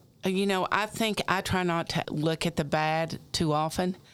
You know, I think I try not to look at the bad too often.